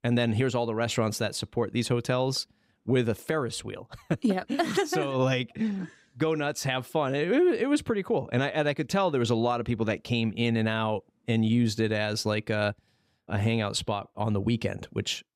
And then here's all the restaurants that support these hotels with a Ferris wheel. Yeah. so like yeah. go nuts, have fun. It, it was pretty cool. And I, and I could tell there was a lot of people that came in and out and used it as like a a hangout spot on the weekend which